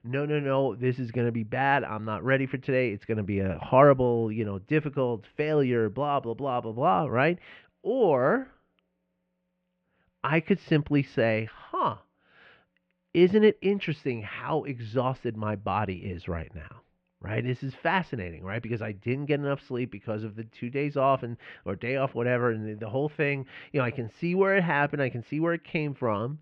no no no this is going to be bad i'm not ready for today it's going to be a horrible you know difficult failure blah blah blah blah blah right or i could simply say huh isn't it interesting how exhausted my body is right now right this is fascinating right because i didn't get enough sleep because of the two days off and or day off whatever and the, the whole thing you know i can see where it happened i can see where it came from